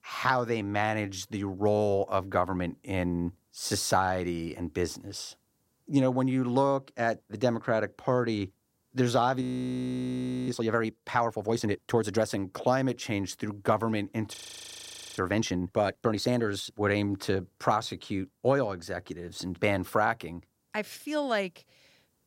how they manage the role of government in society and business. You know, when you look at the Democratic Party, there's obviously a very powerful voice in it towards addressing climate change through government intervention, but Bernie Sanders would aim to prosecute oil executives and ban fracking. I feel like